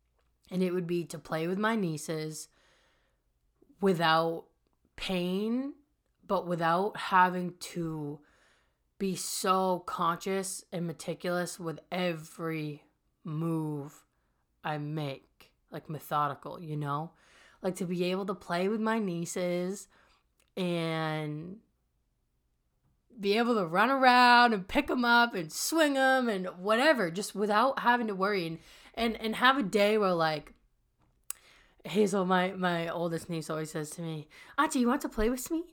And it would be to play with my nieces without pain, but without having to be so conscious and meticulous with every move I make, like methodical, you know? Like to be able to play with my nieces and be able to run around and pick them up and swing them and whatever, just without having to worry and, and, and have a day where like, hazel, my, my oldest niece always says to me, auntie, you want to play with me.